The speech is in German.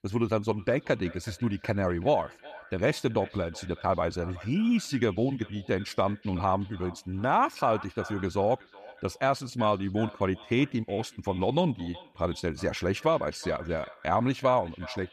das wurde dann so ein Banker-Ding, das ist nur die Canary Wharf. Der Rest der Docklands sind ja teilweise riesige Wohngebiete entstanden und haben übrigens nachhaltig dafür gesorgt, dass erstens mal die Wohnqualität im Osten von London, die traditionell sehr schlecht war, weil es sehr, sehr ärmlich war und in